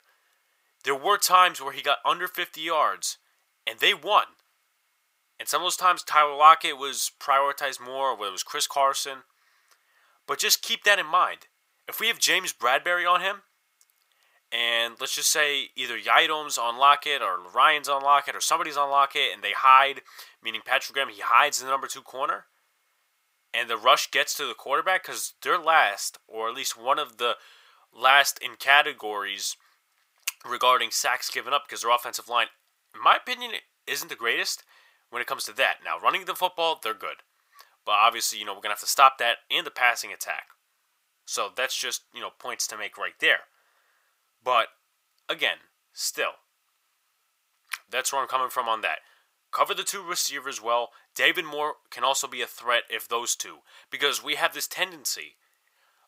There were times where he got under 50 yards. And they won. And some of those times Tyler Lockett was prioritized more where it was Chris Carson. But just keep that in mind. If we have James Bradbury on him, and let's just say either Yidoms on it or Ryan's on it or somebody's on it and they hide, meaning Patrick Graham, he hides in the number two corner. And the rush gets to the quarterback, because they're last, or at least one of the last in categories regarding sacks given up because their offensive line my opinion isn't the greatest when it comes to that. Now, running the football, they're good. But obviously, you know, we're going to have to stop that in the passing attack. So, that's just, you know, points to make right there. But again, still. That's where I'm coming from on that. Cover the two receivers well. David Moore can also be a threat if those two because we have this tendency